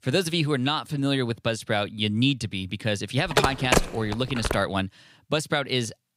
For those of you who are not familiar with Buzzsprout, you need to be because if you have a podcast or you're looking to start one, Buzzsprout is